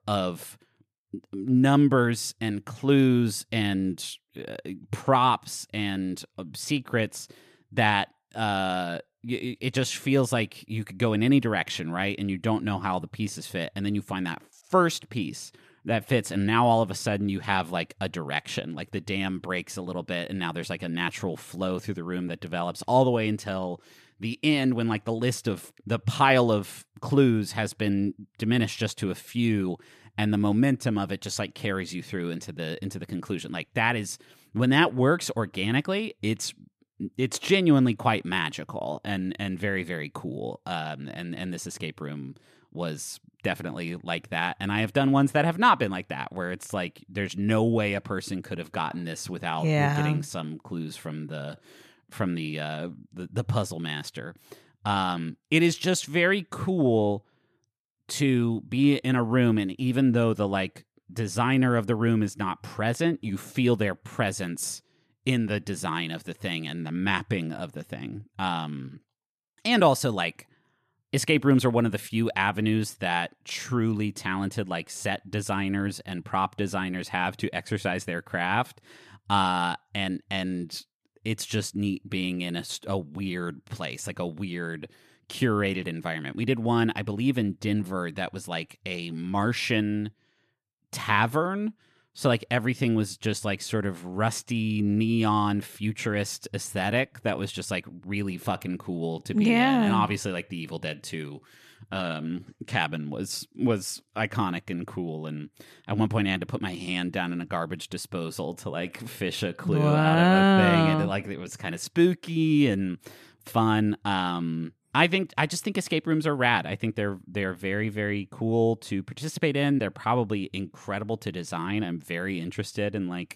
of Numbers and clues and uh, props and uh, secrets that uh, y- it just feels like you could go in any direction, right? And you don't know how the pieces fit. And then you find that first piece that fits. And now all of a sudden you have like a direction, like the dam breaks a little bit. And now there's like a natural flow through the room that develops all the way until the end when like the list of the pile of clues has been diminished just to a few and the momentum of it just like carries you through into the into the conclusion like that is when that works organically it's it's genuinely quite magical and and very very cool um and and this escape room was definitely like that and i have done ones that have not been like that where it's like there's no way a person could have gotten this without yeah. getting some clues from the from the uh the, the puzzle master. Um it is just very cool to be in a room and even though the like designer of the room is not present, you feel their presence in the design of the thing and the mapping of the thing. Um and also like escape rooms are one of the few avenues that truly talented like set designers and prop designers have to exercise their craft uh and and it's just neat being in a, a weird place, like a weird curated environment. We did one, I believe, in Denver that was like a Martian tavern. So like everything was just like sort of rusty neon futurist aesthetic that was just like really fucking cool to be yeah. in, and obviously like the Evil Dead Two um, cabin was, was iconic and cool. And at one point I had to put my hand down in a garbage disposal to like fish a clue wow. out of a thing, and it, like it was kind of spooky and fun. Um, I think I just think escape rooms are rad. I think they're they're very very cool to participate in. They're probably incredible to design. I'm very interested in like